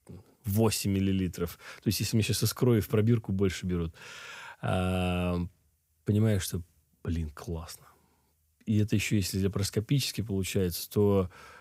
мл, то есть если мне сейчас из крови в пробирку больше берут, понимаешь, что, блин, классно. И это еще если диапроскопически получается, то